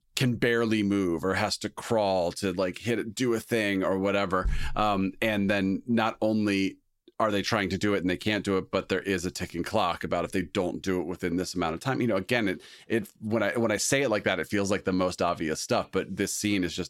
can barely move or has to crawl to like hit it, do a thing or whatever, Um, and then not only are they trying to do it and they can't do it but there is a ticking clock about if they don't do it within this amount of time you know again it it when i when i say it like that it feels like the most obvious stuff but this scene is